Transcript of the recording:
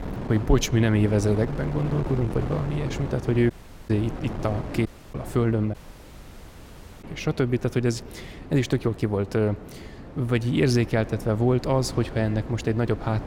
hogy bocs, mi nem évezredekben gondolkodunk, vagy valami ilyesmi, tehát hogy ők izé, itt, itt a két lábbal a földön, mert ásnak, és stb. Tehát, hogy ez, ez is tök jó ki volt, vagy érzékeltetve volt az, hogyha ennek most egy nagyobb